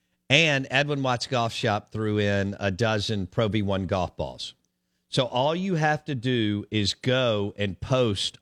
And Edwin Watts Golf Shop threw in a dozen Pro B1 golf balls. So all you have to do is go and post